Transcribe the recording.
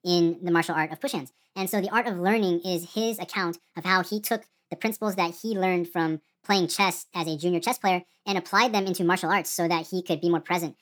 in the martial art of push hands. And so, the art of learning is his account of how he took the principles that he learned from playing chess as a junior chess player and applied them into martial arts so that he could be more present,